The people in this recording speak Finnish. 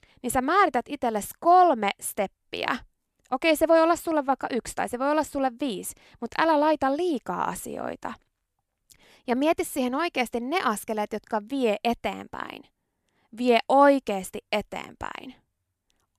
niin sä määrität itsellesi kolme steppiä. Okei, se voi olla sulle vaikka yksi tai se voi olla sulle viisi, mutta älä laita liikaa asioita. Ja mieti siihen oikeasti ne askeleet, jotka vie eteenpäin. Vie oikeasti eteenpäin.